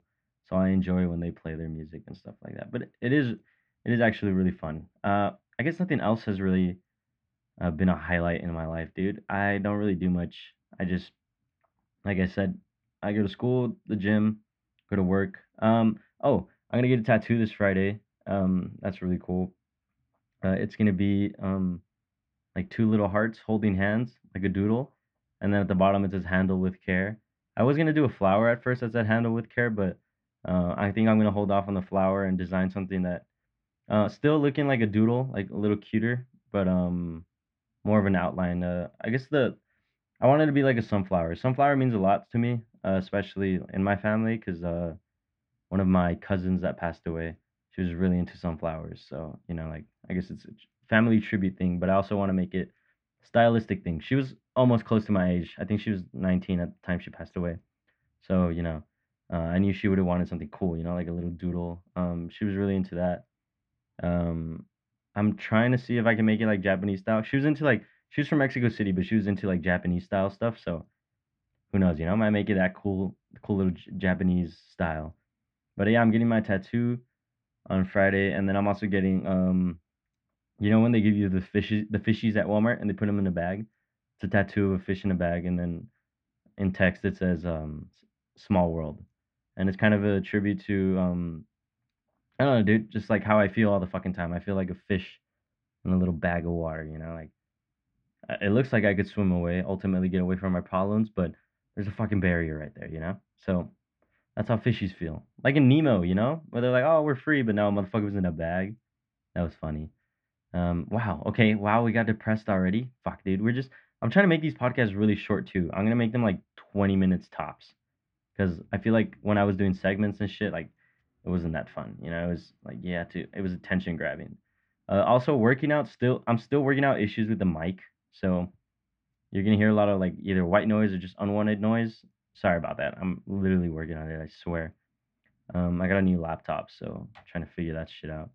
so i enjoy when they play their music and stuff like that but it is it is actually really fun uh, i guess nothing else has really uh, been a highlight in my life dude i don't really do much i just like i said i go to school the gym go to work um oh i'm gonna get a tattoo this friday um that's really cool uh it's gonna be um like two little hearts holding hands like a doodle and then at the bottom it says handle with care. I was going to do a flower at first as said handle with care, but uh, I think I'm going to hold off on the flower and design something that uh, still looking like a doodle, like a little cuter, but um more of an outline. Uh, I guess the I wanted to be like a sunflower. Sunflower means a lot to me, uh, especially in my family cuz uh one of my cousins that passed away, she was really into sunflowers. So, you know, like I guess it's a family tribute thing, but I also want to make it Stylistic thing. She was almost close to my age. I think she was 19 at the time she passed away. So, you know, uh, I knew she would have wanted something cool, you know, like a little doodle. um She was really into that. um I'm trying to see if I can make it like Japanese style. She was into like, she was from Mexico City, but she was into like Japanese style stuff. So who knows, you know, I might make it that cool, cool little Japanese style. But yeah, I'm getting my tattoo on Friday. And then I'm also getting, um, you know when they give you the fishies, the fishies at Walmart, and they put them in a bag. It's a tattoo of a fish in a bag, and then in text it says um, "small world," and it's kind of a tribute to um, I don't know, dude. Just like how I feel all the fucking time. I feel like a fish in a little bag of water. You know, like it looks like I could swim away, ultimately get away from my problems, but there's a fucking barrier right there. You know, so that's how fishies feel, like in Nemo. You know, where they're like, "Oh, we're free," but now a motherfucker was in a bag. That was funny. Um, wow. Okay. Wow. We got depressed already. Fuck, dude. We're just, I'm trying to make these podcasts really short too. I'm going to make them like 20 minutes tops because I feel like when I was doing segments and shit, like it wasn't that fun. You know, it was like, yeah, too. It was attention grabbing. Uh, also working out still. I'm still working out issues with the mic. So you're going to hear a lot of like either white noise or just unwanted noise. Sorry about that. I'm literally working on it. I swear. Um, I got a new laptop. So I'm trying to figure that shit out.